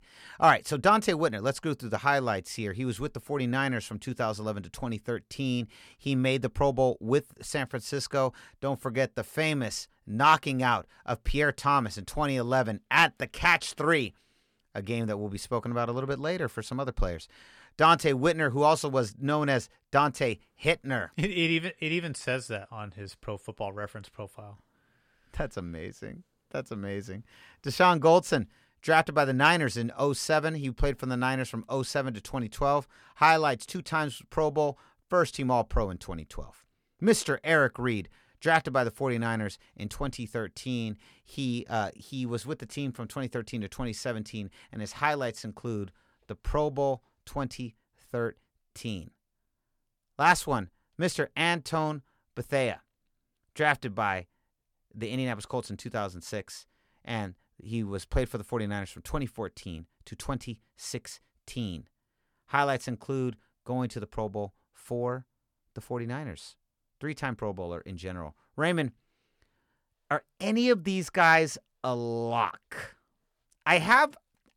alright so dante whitner let's go through the highlights here he was with the 49ers from 2011 to 2013 he made the pro bowl with san francisco don't forget the famous knocking out of pierre thomas in 2011 at the catch 3 a game that will be spoken about a little bit later for some other players dante whitner who also was known as dante hitner it, it, even, it even says that on his pro football reference profile that's amazing that's amazing. deshaun goldson, drafted by the niners in 07. he played for the niners from 07 to 2012. highlights two times pro bowl, first team all pro in 2012. mr. eric Reed drafted by the 49ers in 2013. he uh, he was with the team from 2013 to 2017. and his highlights include the pro bowl 2013. last one, mr. Anton Bethea, drafted by the Indianapolis Colts in 2006, and he was played for the 49ers from 2014 to 2016. Highlights include going to the Pro Bowl for the 49ers, three-time Pro Bowler in general. Raymond, are any of these guys a lock? I have,